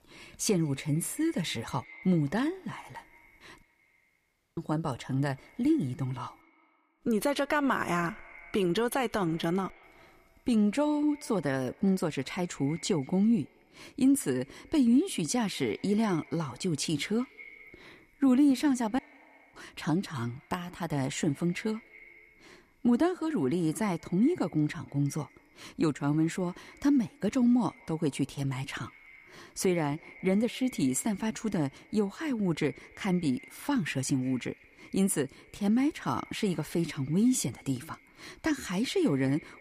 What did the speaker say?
陷入沉思的时候，牡丹来了。能环保城的另一栋楼。你在这干嘛呀？秉州在等着呢。丙州做的工作是拆除旧公寓，因此被允许驾驶一辆老旧汽车。鲁力上下班常常搭他的顺风车。牡丹和鲁力在同一个工厂工作，有传闻说他每个周末都会去填埋场。虽然人的尸体散发出的有害物质堪比放射性物质。因此，填埋场是一个非常危险的地方，但还是有人